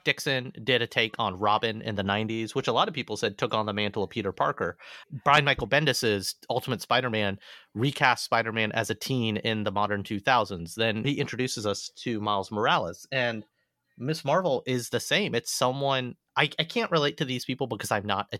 dixon did a take on robin in the 90s which a lot of people said took on the mantle of peter parker brian michael bendis's ultimate spider-man recast spider-man as a teen in the modern 2000s then he introduces us to miles morales and miss marvel is the same it's someone I, I can't relate to these people because i'm not a